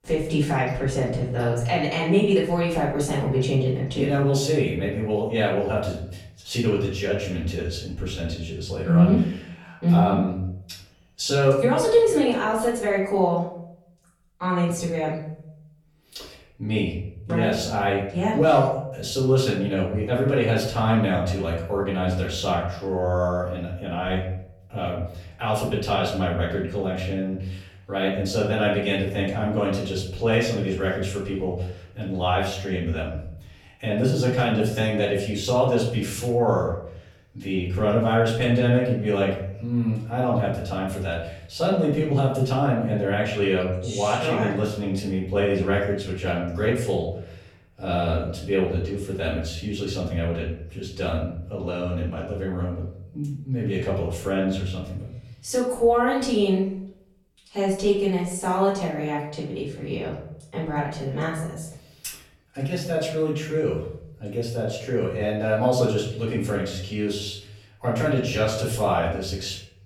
fifty five percent of those, and and maybe the forty five percent will be changing there too. You know, we'll see. Maybe we'll. Yeah, we'll have to see the, what the judgment is in percentages later mm-hmm. on. Mm-hmm. Um, so you're also doing something else that's very cool. On Instagram. Me. Right? Yes. I, yeah. Well, so listen, you know, we, everybody has time now to like organize their sock drawer and, and I uh, alphabetized my record collection. Right. And so then I began to think I'm going to just play some of these records for people and live stream them. And this is a kind of thing that if you saw this before the coronavirus pandemic, you'd be like, Mm, i don't have the time for that suddenly people have the time and they're actually uh, watching sure. and listening to me play these records which i'm grateful uh, to be able to do for them it's usually something i would have just done alone in my living room with maybe a couple of friends or something but so quarantine has taken a solitary activity for you and brought it to the masses. i guess that's really true i guess that's true and i'm also just looking for an excuse. I'm trying to justify this